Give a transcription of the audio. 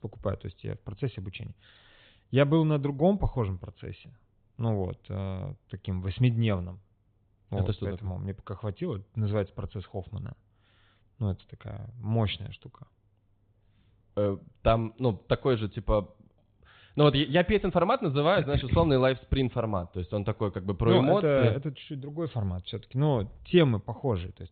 покупаю, то есть я в процессе обучения. Я был на другом похожем процессе, ну вот, таким восьмидневном. Это вот, что поэтому такое? Мне пока хватило, называется процесс Хоффмана. Ну это такая мощная штука там ну такой же типа ну вот я, я петь формат называю знаешь условный лайфспринт формат то есть он такой как бы про но эмоции это, это чуть другой формат все-таки но темы похожие то